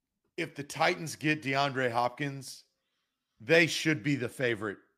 if the Titans get DeAndre Hopkins, they should be the favorite